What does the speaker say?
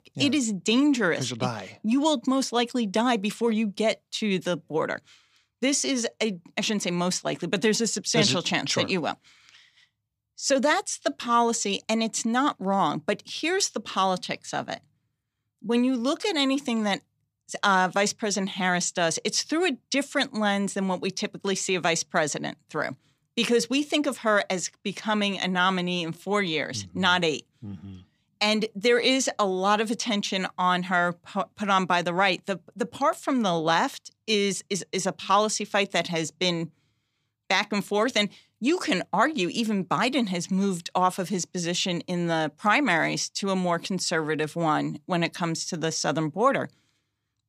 Yeah. It is dangerous. It, die. You will most likely die before you get to the border. This is a, I shouldn't say most likely, but there's a substantial there's a, chance sure. that you will. So that's the policy, and it's not wrong. But here's the politics of it: when you look at anything that uh, Vice President Harris does, it's through a different lens than what we typically see a vice president through, because we think of her as becoming a nominee in four years, mm-hmm. not eight. Mm-hmm. And there is a lot of attention on her put on by the right. The, the part from the left is, is is a policy fight that has been back and forth, and. You can argue even Biden has moved off of his position in the primaries to a more conservative one when it comes to the southern border.